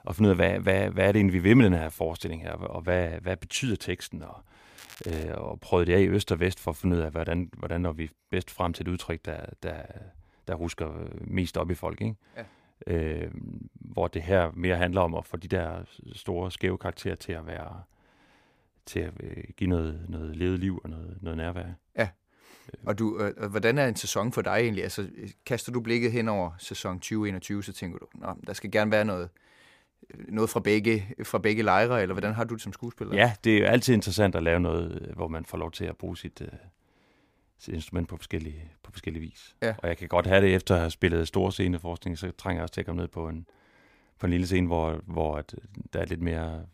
at finde ud af, hvad, hvad, hvad er det egentlig, vi vil med den her forestilling her, og hvad, hvad betyder teksten, og, øh, og prøvede det af i øst og vest for at finde ud af, hvordan, hvordan er vi bedst frem til et udtryk, der, der, der husker mest op i folk, ikke? Ja. Øh, hvor det her mere handler om at få de der store skæve karakterer til at være til at give noget, noget levet liv og noget, noget nærvær. Ja, og du, øh, hvordan er en sæson for dig egentlig? Altså, kaster du blikket hen over sæson 2021, så tænker du, Nå, der skal gerne være noget, noget fra, begge, fra begge lejre, eller hvordan har du det som skuespiller? Ja, det er jo altid interessant at lave noget, hvor man får lov til at bruge sit, øh instrument på forskellige, på forskellige vis. Ja. Og jeg kan godt have det, efter at have spillet store sceneforskning, så trænger jeg også til at komme ned på en, på en lille scene, hvor, hvor at der er lidt mere